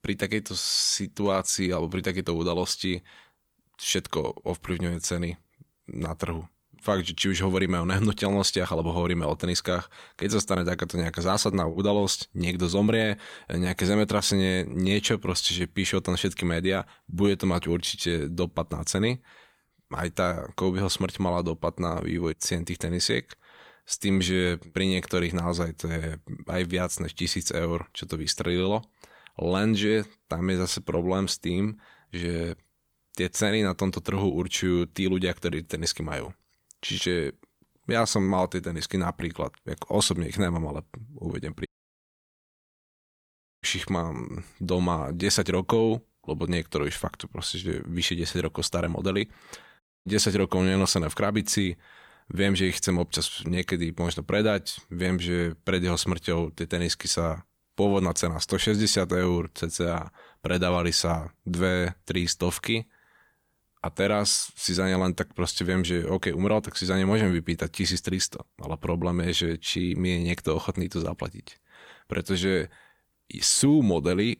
pri takejto situácii alebo pri takejto udalosti všetko ovplyvňuje ceny na trhu. Fakt, že či už hovoríme o nehnuteľnostiach alebo hovoríme o teniskách, keď sa stane takáto nejaká zásadná udalosť, niekto zomrie, nejaké zemetrasenie, niečo proste, že píše o tom všetky médiá, bude to mať určite dopad na ceny. Aj tá kobyho smrť mala dopad na vývoj cien tých tenisiek, s tým, že pri niektorých naozaj to je aj viac než tisíc eur, čo to vystrelilo. Lenže tam je zase problém s tým, že tie ceny na tomto trhu určujú tí ľudia, ktorí tenisky majú. Čiže ja som mal tie tenisky napríklad, ako osobne ich nemám, ale uvediem príklad. už ich mám doma 10 rokov, lebo niektoré už faktu proste, že vyššie 10 rokov staré modely. ich 10 rokov nenosené v krabici, viem, že ich chcem občas niekedy možno predať, viem, že pred jeho smrťou tie tenisky sa... Pôvodná cena 160 eur, cca predávali sa dve, tri stovky a teraz si za ne len tak proste viem, že OK, umrel, tak si za ne môžem vypýtať 1300, ale problém je, že či mi je niekto ochotný to zaplatiť. Pretože sú modely,